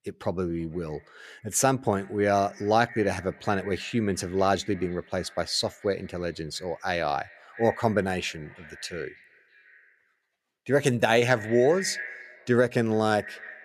it probably will. At some point, we are likely to have a planet where humans have largely been replaced by software intelligence or AI or a combination of the two. Do you reckon they have wars? Do you reckon, like,